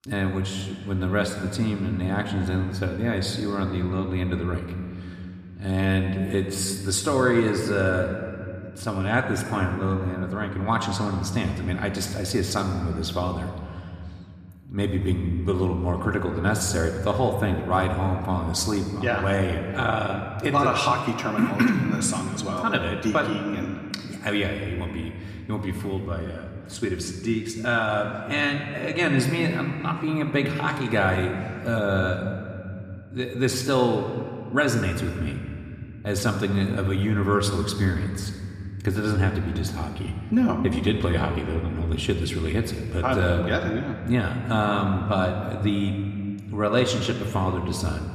and which when the rest of the team and the action is in the side of the ice, you are on the lowly end of the rink. And it's the story is uh, someone at this point at the lonely end of the rink and watching someone in the stands. I mean, I just I see a son with his father maybe being a little more critical than necessary, but the whole thing, the ride home, falling asleep on yeah. the way and uh, it's a lot a, of hockey terminology in this song as well. A ton like of it. And- yeah, yeah, yeah. You won't be you won't be fooled by a uh, suite of Sadiqs. Um, and again, as me i not being a big hockey guy, uh, th- this still resonates with me as something of a universal experience. Because it doesn't have to be just hockey. No. If you did play hockey, though, then holy shit, this really hits it. But, I'm, uh, I'm guessing, yeah. Yeah. Um, but the relationship of father to son